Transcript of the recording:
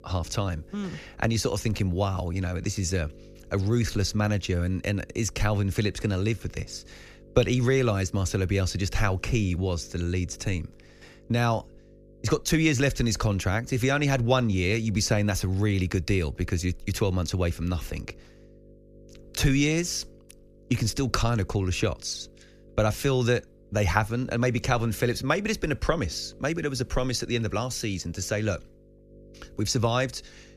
half time. Mm. And you're sort of thinking, Wow, you know, this is a, a ruthless manager. And, and is Calvin Phillips going to live with this? But he realised Marcelo Bielsa just how key he was to the Leeds team. Now he's got two years left in his contract. If he only had one year, you'd be saying that's a really good deal because you're 12 months away from nothing. Two years, you can still kind of call the shots. But I feel that they haven't, and maybe Calvin Phillips, maybe there's been a promise. Maybe there was a promise at the end of last season to say, look, we've survived,